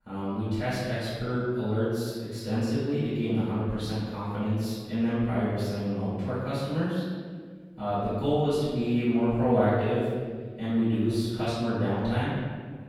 Um, we test expert alerts extensively to gain 100% confidence in them prior to sending them out to our customers. Uh, the goal is to be more proactive and reduce customer downtime.